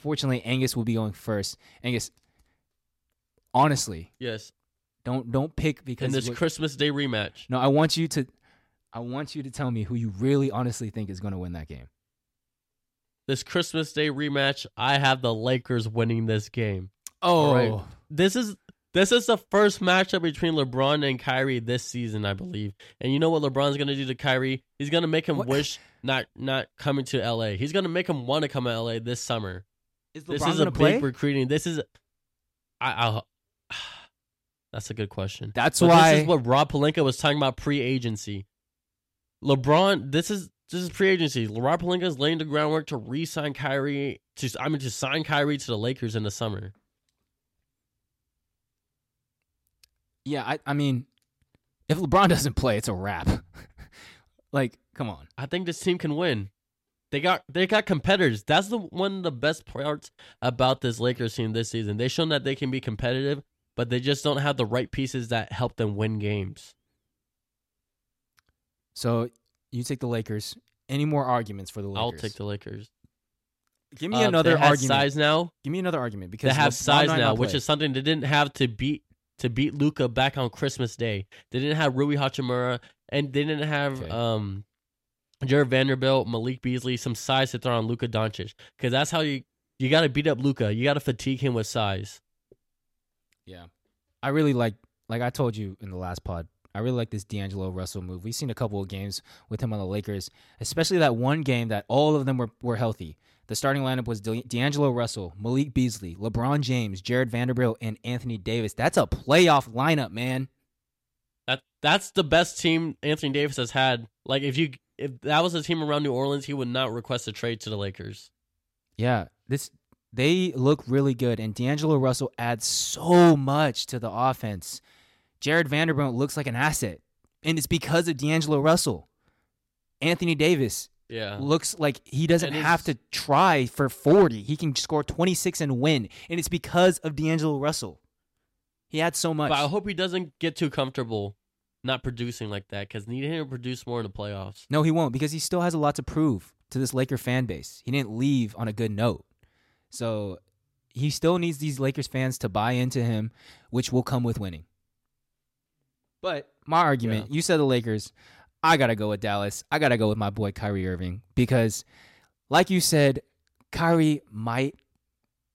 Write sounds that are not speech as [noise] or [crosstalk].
Angus will be going first. Angus. Honestly, yes. Don't don't pick because in this Christmas Day rematch. No, I want you to, I want you to tell me who you really honestly think is going to win that game. This Christmas Day rematch, I have the Lakers winning this game. Oh, right. this is this is the first matchup between LeBron and Kyrie this season, I believe. And you know what LeBron's going to do to Kyrie? He's going to make him what? wish not not coming to L.A. He's going to make him want to come to L.A. this summer. Is LeBron This LeBron is a play? big recruiting. This is. I, I, that's a good question. That's but why this is what Rob Palenka was talking about pre-agency. LeBron, this is this is pre-agency. Rob Palenka is laying the groundwork to re-sign Kyrie to I mean to sign Kyrie to the Lakers in the summer. Yeah, I, I mean if LeBron doesn't play, it's a wrap. [laughs] like, come on. I think this team can win. They got they got competitors. That's the one of the best parts about this Lakers team this season. They've shown that they can be competitive. But they just don't have the right pieces that help them win games. So, you take the Lakers. Any more arguments for the Lakers? I'll take the Lakers. Give me uh, another they have argument. size now. Give me another argument because they, they have, have size nine now, nine which is something they didn't have to beat to beat Luca back on Christmas Day. They didn't have Rui Hachimura and they didn't have okay. um, Jared Vanderbilt, Malik Beasley, some size to throw on Luka Doncic because that's how you you got to beat up Luca. You got to fatigue him with size. Yeah, I really like like I told you in the last pod. I really like this D'Angelo Russell move. We've seen a couple of games with him on the Lakers, especially that one game that all of them were, were healthy. The starting lineup was D'Angelo Russell, Malik Beasley, LeBron James, Jared Vanderbilt, and Anthony Davis. That's a playoff lineup, man. That that's the best team Anthony Davis has had. Like if you if that was a team around New Orleans, he would not request a trade to the Lakers. Yeah, this. They look really good, and D'Angelo Russell adds so much to the offense. Jared Vanderbilt looks like an asset, and it's because of D'Angelo Russell. Anthony Davis yeah. looks like he doesn't it have is. to try for 40. He can score 26 and win, and it's because of D'Angelo Russell. He adds so much. But I hope he doesn't get too comfortable not producing like that because he him to produce more in the playoffs. No, he won't because he still has a lot to prove to this Laker fan base. He didn't leave on a good note. So he still needs these Lakers fans to buy into him, which will come with winning. But my argument, yeah. you said the Lakers, I got to go with Dallas. I got to go with my boy Kyrie Irving because like you said, Kyrie might